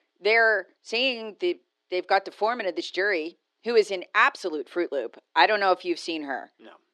they're seeing that they've got the foreman of this jury, who is in absolute fruit loop. I don't know if you've seen her. No.